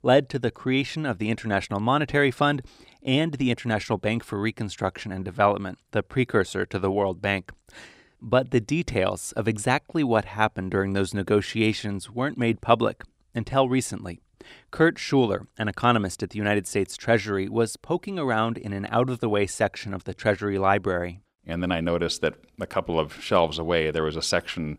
led to the creation of the International Monetary Fund and the International Bank for Reconstruction and Development, the precursor to the World Bank but the details of exactly what happened during those negotiations weren't made public until recently. Kurt Schuler, an economist at the United States Treasury, was poking around in an out-of-the-way section of the Treasury Library, and then I noticed that a couple of shelves away there was a section